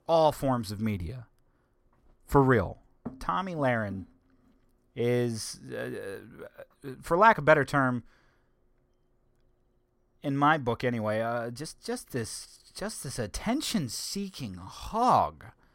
all forms of media for real Tommy Laren is, uh, for lack of a better term, in my book anyway, uh, just just this just this attention-seeking hog.